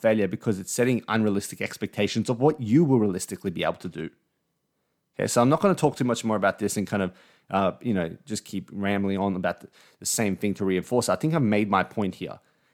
because it's setting unrealistic expectations of what you will realistically be able to do. Okay, so I'm not going to talk too much more about this and kind of, uh, you know, just keep rambling on about the same thing to reinforce. I think I've made my point here,